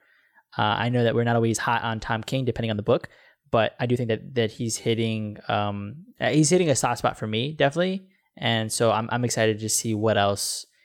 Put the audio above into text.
I know that we're not always hot on Tom King, depending on the book, but I do think that that he's hitting um, he's hitting a soft spot for me, definitely. And so I'm I'm excited to see what else